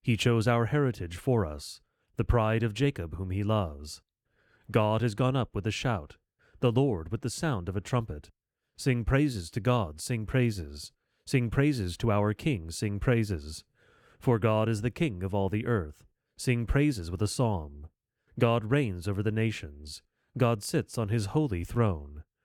He chose our heritage for us, the pride of Jacob, whom he loves. God has gone up with a shout, the Lord with the sound of a trumpet. Sing praises to God, sing praises. Sing praises to our King, sing praises. For God is the King of all the earth. Sing praises with a psalm. God reigns over the nations. God sits on his holy throne.